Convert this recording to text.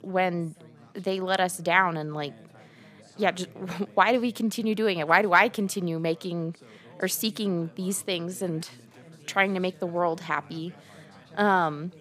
when they let us down and like yeah just, why do we continue doing it why do i continue making or seeking these things and trying to make the world happy um, yeah